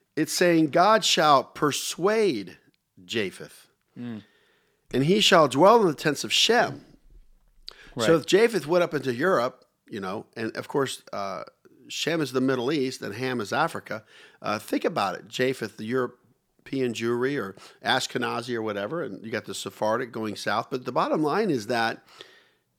it's saying God shall persuade Japheth, mm. and he shall dwell in the tents of Shem. Mm. Right. So, if Japheth went up into Europe, you know, and of course, uh, Shem is the Middle East and Ham is Africa, uh, think about it. Japheth, the European Jewry or Ashkenazi or whatever, and you got the Sephardic going south. But the bottom line is that